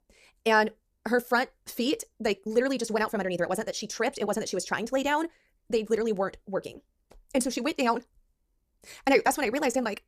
And her front feet, they literally just went out from underneath her. It wasn't that she tripped, it wasn't that she was trying to lay down. They literally weren't working. And so she went down and i that's when i realized i like